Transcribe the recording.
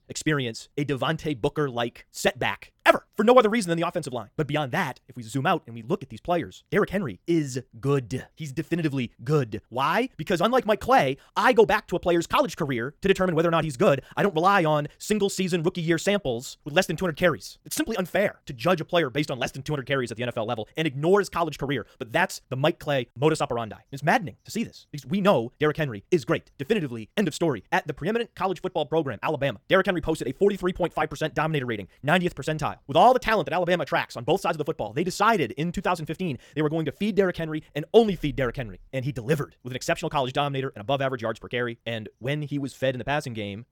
experience a DeVonte Booker like setback ever. For no other reason than the offensive line. But beyond that, if we zoom out and we look at these players, Derrick Henry is good. He's definitively good. Why? Because unlike Mike Clay, I go back to a player's college career to determine whether or not he's good. I don't rely on single season rookie year samples with less than 200 carries. It's simply unfair. To judge a player based on less than 200 carries at the NFL level and ignore his college career. But that's the Mike Clay modus operandi. And it's maddening to see this because we know Derrick Henry is great. Definitively, end of story at the preeminent college football program, Alabama. Derrick Henry posted a 43.5% dominator rating, 90th percentile. With all the talent that Alabama tracks on both sides of the football, they decided in 2015 they were going to feed Derrick Henry and only feed Derrick Henry. And he delivered with an exceptional college dominator and above average yards per carry. And when he was fed in the passing game,